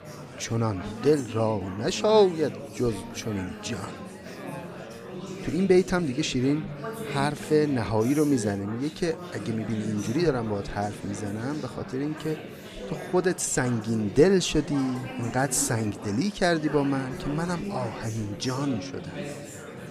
چنان دل را نشاید جز چنین جان تو این بیتم دیگه شیرین حرف نهایی رو میزنه میگه که اگه میبینی اینجوری دارم بات حرف میزنم به خاطر اینکه تو خودت سنگین دل شدی انقدر سنگدلی کردی با من که منم آهنین جان شدم